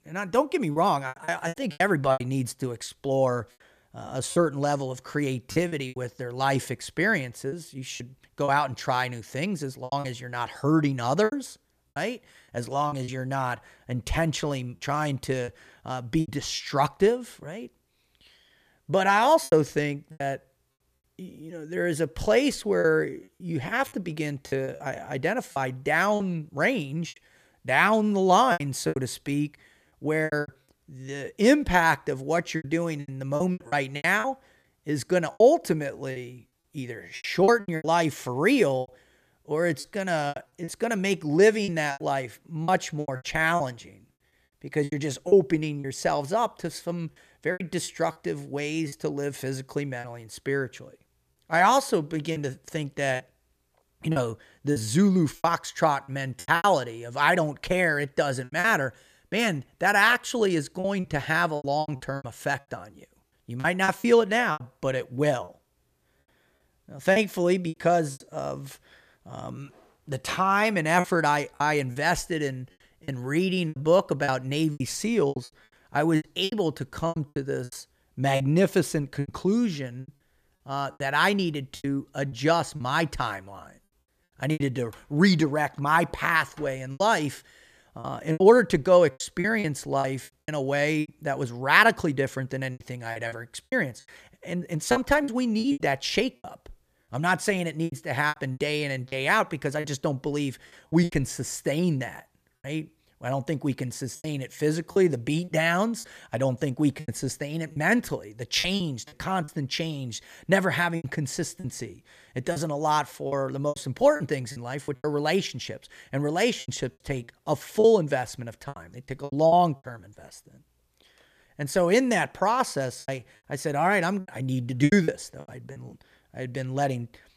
And I, don't get me wrong, I, I, I think everybody needs to explore a certain level of creativity with their life experiences you should go out and try new things as long as you're not hurting others right as long as you're not intentionally trying to uh, be destructive right but i also think that you know there is a place where you have to begin to identify down range down the line so to speak where the impact of what you're doing in the moment right now is gonna ultimately either shorten your life for real, or it's gonna it's gonna make living that life much more challenging because you're just opening yourselves up to some very destructive ways to live physically, mentally, and spiritually. I also begin to think that, you know, the Zulu foxtrot mentality of I don't care, it doesn't matter. Man, that actually is going to have a long term effect on you. You might not feel it now, but it will. Now, thankfully, because of um, the time and effort I, I invested in, in reading a book about Navy SEALs, I was able to come to this magnificent conclusion uh, that I needed to adjust my timeline, I needed to redirect my pathway in life. Uh, in order to go experience life in a way that was radically different than anything i had ever experienced and, and sometimes we need that shake up i'm not saying it needs to happen day in and day out because i just don't believe we can sustain that right I don't think we can sustain it physically. The beat downs. I don't think we can sustain it mentally. The change, the constant change, never having consistency. It doesn't a lot for the most important things in life, which are relationships. And relationships take a full investment of time. They take a long term investment. And so, in that process, I, I said, "All right, I'm go- I need to do this, though. I'd been I'd been letting.